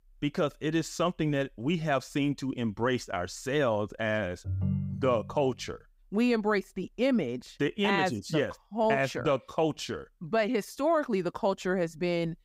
because it is something that we have seen to embrace ourselves as the culture we embrace the image the images as the yes culture. As the culture but historically the culture has been